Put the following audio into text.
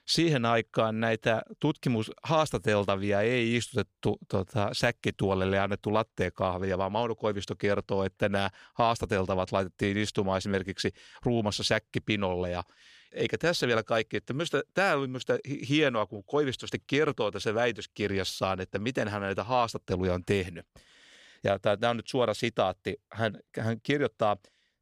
Siihen aikaan näitä tutkimushaastateltavia ei istutettu tota, säkkituolelle ja annettu latteekahvia, vaan Mauno Koivisto kertoo, että nämä haastateltavat laitettiin istumaan esimerkiksi ruumassa säkkipinolle ja eikä tässä vielä kaikki. Että minusta, tämä oli minusta hienoa, kun koivistosti kertoo tässä väitöskirjassaan, että miten hän näitä haastatteluja on tehnyt. Ja tämä on nyt suora sitaatti. Hän, hän kirjoittaa